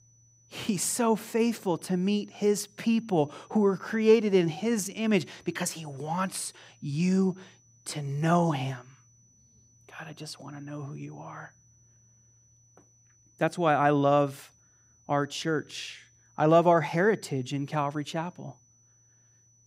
He's so faithful to meet his people who were created in his image because he wants you to know him. But I just want to know who you are. That's why I love our church. I love our heritage in Calvary Chapel.